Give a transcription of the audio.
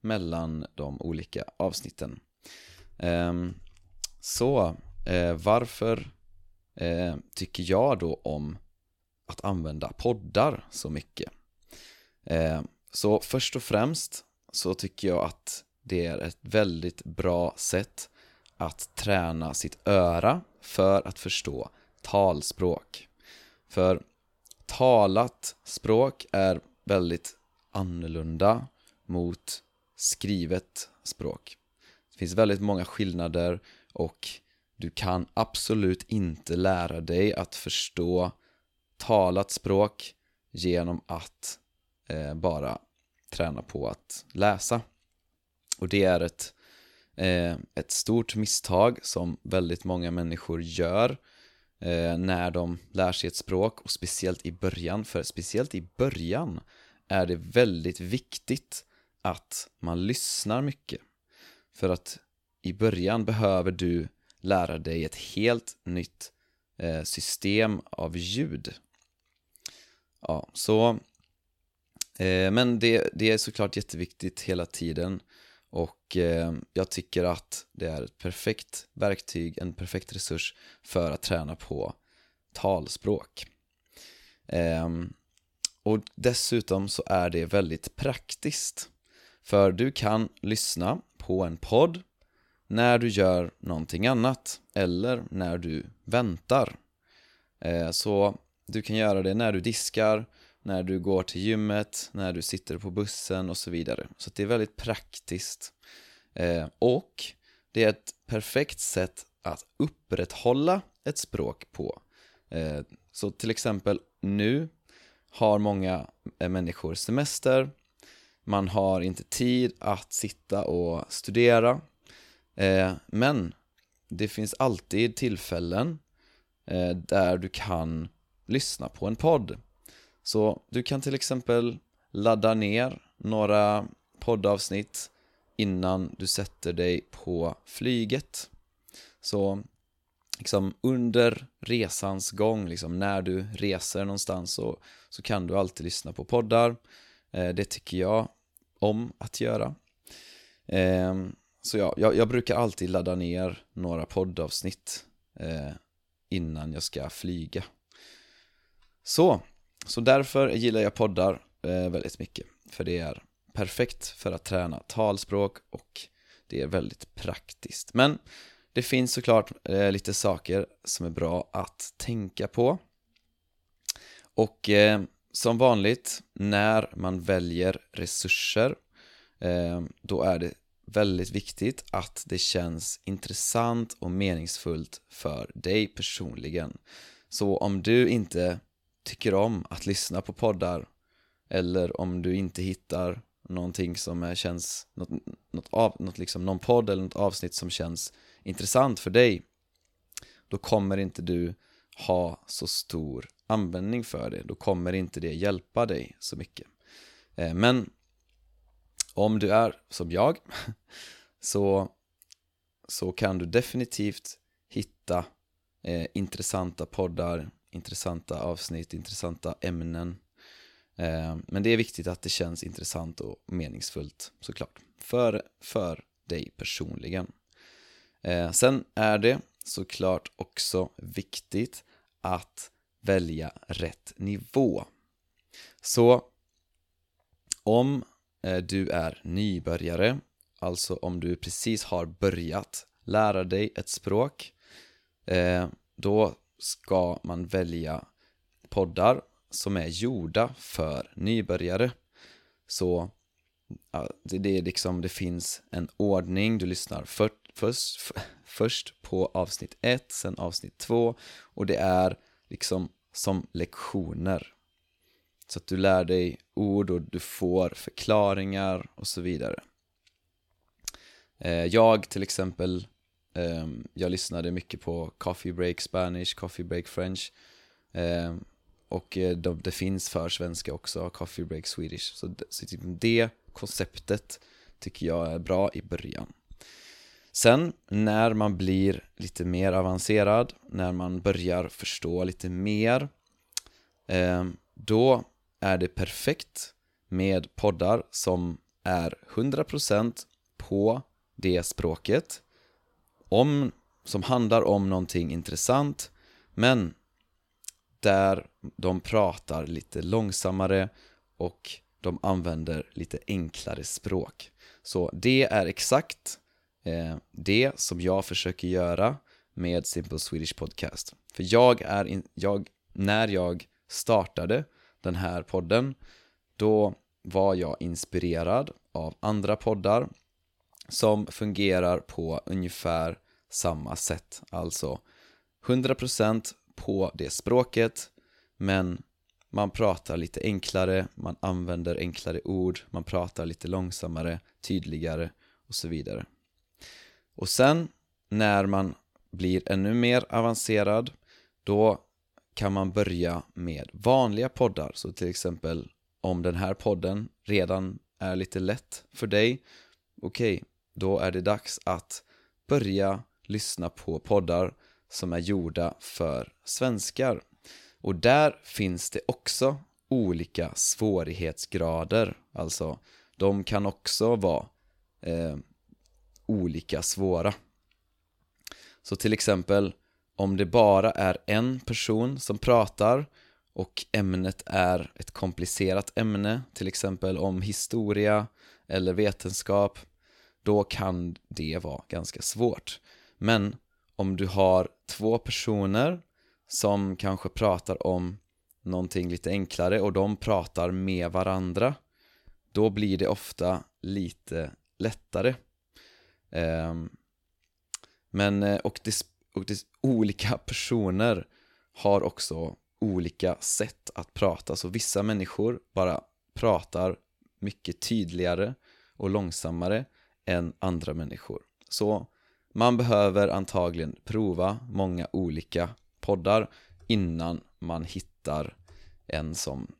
mellan de olika avsnitten eh, Så, eh, varför eh, tycker jag då om att använda poddar så mycket? Eh, så först och främst så tycker jag att det är ett väldigt bra sätt att träna sitt öra för att förstå talspråk. För talat språk är väldigt annorlunda mot skrivet språk. Det finns väldigt många skillnader och du kan absolut inte lära dig att förstå talat språk genom att eh, bara träna på att läsa. Och det är ett, ett stort misstag som väldigt många människor gör när de lär sig ett språk och speciellt i början, för speciellt i början är det väldigt viktigt att man lyssnar mycket. För att i början behöver du lära dig ett helt nytt system av ljud. Ja, så... Men det, det är såklart jätteviktigt hela tiden och jag tycker att det är ett perfekt verktyg, en perfekt resurs för att träna på talspråk. Och dessutom så är det väldigt praktiskt. För du kan lyssna på en podd när du gör någonting annat eller när du väntar. Så du kan göra det när du diskar när du går till gymmet, när du sitter på bussen och så vidare så det är väldigt praktiskt och det är ett perfekt sätt att upprätthålla ett språk på så till exempel nu har många människor semester man har inte tid att sitta och studera men det finns alltid tillfällen där du kan lyssna på en podd så du kan till exempel ladda ner några poddavsnitt innan du sätter dig på flyget. Så liksom under resans gång, liksom när du reser någonstans, så, så kan du alltid lyssna på poddar. Det tycker jag om att göra. Så jag, jag, jag brukar alltid ladda ner några poddavsnitt innan jag ska flyga. Så... Så därför gillar jag poddar eh, väldigt mycket För det är perfekt för att träna talspråk och det är väldigt praktiskt Men det finns såklart eh, lite saker som är bra att tänka på Och eh, som vanligt när man väljer resurser eh, Då är det väldigt viktigt att det känns intressant och meningsfullt för dig personligen Så om du inte tycker om att lyssna på poddar eller om du inte hittar någonting som känns, något, något, av, något, liksom, någon podd eller något avsnitt som känns intressant för dig då kommer inte du ha så stor användning för det då kommer inte det hjälpa dig så mycket eh, men om du är som jag så, så kan du definitivt hitta eh, intressanta poddar intressanta avsnitt, intressanta ämnen men det är viktigt att det känns intressant och meningsfullt såklart för, för dig personligen. Sen är det såklart också viktigt att välja rätt nivå. Så om du är nybörjare, alltså om du precis har börjat lära dig ett språk då ska man välja poddar som är gjorda för nybörjare så det, är liksom, det finns en ordning, du lyssnar fört, först, först på avsnitt 1, sen avsnitt 2 och det är liksom som lektioner så att du lär dig ord och du får förklaringar och så vidare jag, till exempel jag lyssnade mycket på coffee break spanish, coffee break french och det finns för svenska också, coffee break swedish så det, så det konceptet tycker jag är bra i början. Sen när man blir lite mer avancerad, när man börjar förstå lite mer då är det perfekt med poddar som är 100% på det språket om, som handlar om någonting intressant men där de pratar lite långsammare och de använder lite enklare språk. Så det är exakt eh, det som jag försöker göra med Simple Swedish Podcast. För jag är, in, jag, när jag startade den här podden då var jag inspirerad av andra poddar som fungerar på ungefär samma sätt, alltså 100% på det språket men man pratar lite enklare, man använder enklare ord, man pratar lite långsammare, tydligare och så vidare och sen, när man blir ännu mer avancerad då kan man börja med vanliga poddar så till exempel, om den här podden redan är lite lätt för dig okay då är det dags att börja lyssna på poddar som är gjorda för svenskar och där finns det också olika svårighetsgrader alltså de kan också vara eh, olika svåra så till exempel om det bara är en person som pratar och ämnet är ett komplicerat ämne till exempel om historia eller vetenskap då kan det vara ganska svårt Men om du har två personer som kanske pratar om någonting lite enklare och de pratar med varandra då blir det ofta lite lättare eh, men, Och, dis- och dis- olika personer har också olika sätt att prata så vissa människor bara pratar mycket tydligare och långsammare än andra människor. Så man behöver antagligen prova många olika poddar innan man hittar en som,